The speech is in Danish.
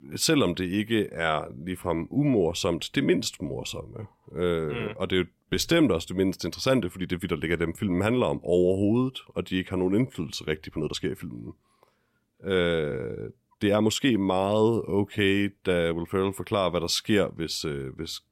selvom det ikke er ligefrem umorsomt, det er mindst umorsomme. Øh, mm. Og det er jo bestemt også det mindst interessante, fordi det er vi, dem filmen handler om overhovedet, og de ikke har nogen indflydelse rigtigt på noget, der sker i filmen. Øh, det er måske meget okay, da Will Ferrell forklarer, hvad der sker, hvis, øh, hvis